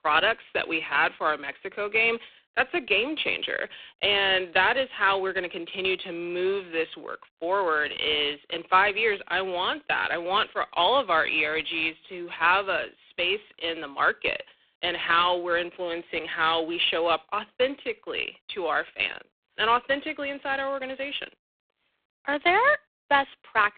that we had for our mexico game that's a game changer and that is how we're going to continue to move this work forward is in five years i want that i want for all of our ergs to have a space in the market and how we're influencing how we show up authentically to our fans and authentically inside our organization. Are there best